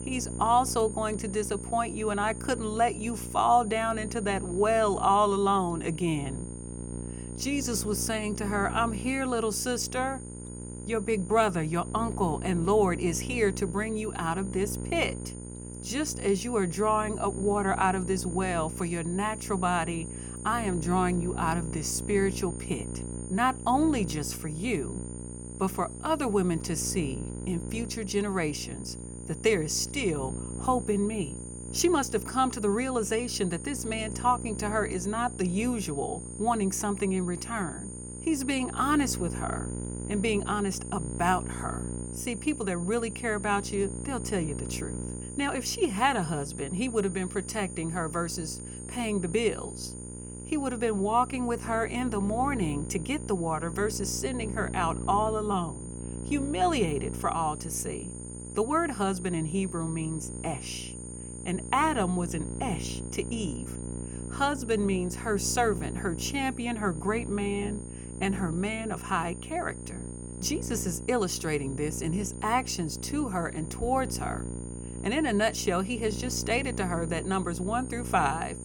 He's also going to disappoint you, and I couldn't let you fall down into that well all alone again. Jesus was saying to her, I'm here, little sister. Your big brother, your uncle, and Lord is here to bring you out of this pit. Just as you are drawing up water out of this well for your natural body, I am drawing you out of this spiritual pit, not only just for you, but for other women to see in future generations. That there is still hope in me. She must have come to the realization that this man talking to her is not the usual wanting something in return. He's being honest with her and being honest about her. See, people that really care about you, they'll tell you the truth. Now, if she had a husband, he would have been protecting her versus paying the bills. He would have been walking with her in the morning to get the water versus sending her out all alone, humiliated for all to see. The word husband in Hebrew means esh, and Adam was an esh to Eve. Husband means her servant, her champion, her great man, and her man of high character. Jesus is illustrating this in his actions to her and towards her. And in a nutshell, he has just stated to her that Numbers 1 through 5,